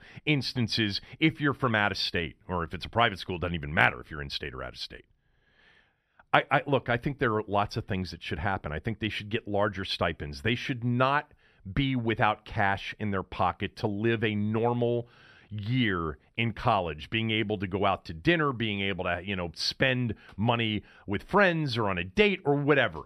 instances. If you're from out of state, or if it's a private school, it doesn't even matter if you're in state or out of state. I, I look. I think there are lots of things that should happen. I think they should get larger stipends. They should not. Be without cash in their pocket to live a normal year in college, being able to go out to dinner, being able to, you know, spend money with friends or on a date or whatever.